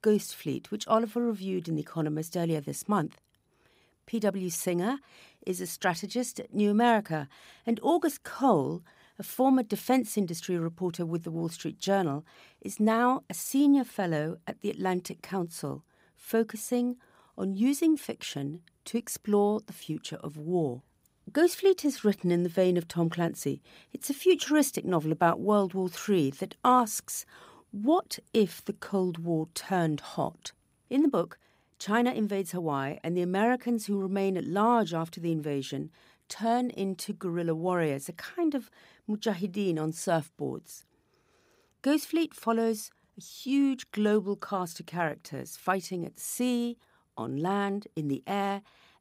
Ghost Fleet, which Oliver reviewed in The Economist earlier this month. P.W. Singer is a strategist at New America, and August Cole. A former defense industry reporter with the Wall Street Journal is now a senior fellow at the Atlantic Council, focusing on using fiction to explore the future of war. Ghost Fleet is written in the vein of Tom Clancy. It's a futuristic novel about World War III that asks, What if the Cold War turned hot? In the book, China invades Hawaii and the Americans who remain at large after the invasion. Turn into guerrilla warriors, a kind of mujahideen on surfboards. Ghost Fleet follows a huge global cast of characters fighting at sea, on land, in the air,